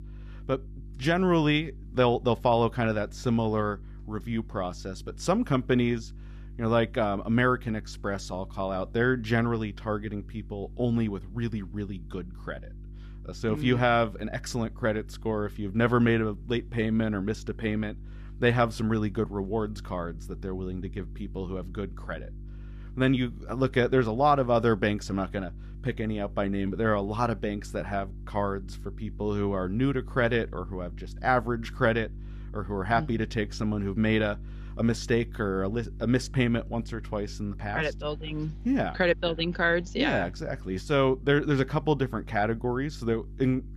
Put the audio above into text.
But generally, they'll they'll follow kind of that similar review process. But some companies, you know, like um, American Express, I'll call out, they're generally targeting people only with really really good credit. Uh, so mm-hmm. if you have an excellent credit score, if you've never made a late payment or missed a payment. They have some really good rewards cards that they're willing to give people who have good credit. And then you look at, there's a lot of other banks. I'm not going to pick any up by name, but there are a lot of banks that have cards for people who are new to credit or who have just average credit or who are happy mm-hmm. to take someone who've made a, a mistake or a, li- a mispayment once or twice in the past credit building yeah credit building cards yeah, yeah exactly. so there, there's a couple different categories So there, in